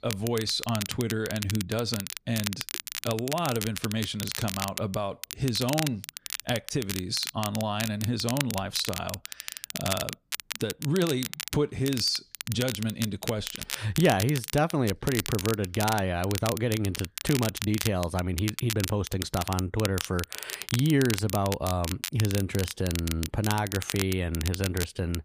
a voice on Twitter and who doesn't. And a lot of information has come out about his own activities online and his own lifestyle uh, that really put his. Judgment into question. Yeah, he's definitely a pretty perverted guy. Uh, without getting into too much details, I mean, he had been posting stuff on Twitter for years about um, his interest in pornography and his interest in